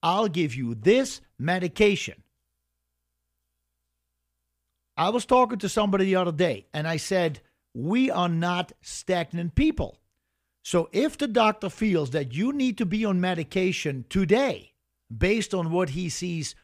I'll give you this medication. I was talking to somebody the other day, and I said, we are not stagnant people so if the doctor feels that you need to be on medication today based on what he sees